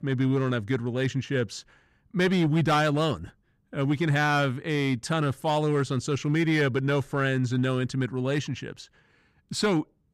maybe we don't have good relationships maybe we die alone uh, we can have a ton of followers on social media but no friends and no intimate relationships so